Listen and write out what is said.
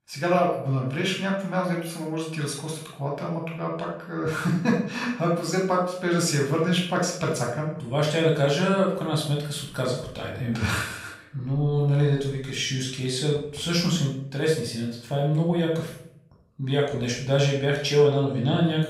сега да, ако го навреш в някакво място, дето се наложи да ти разкостят колата, ама тогава пак, ако все пак успеш да си я върнеш, пак си прецакан. Това ще я да кажа, в крайна сметка се отказах от тази Но, нали, дето викаш юзкейса, всъщност са интересни сината. това е много якъв, якъв нещо. Даже бях чел една новина,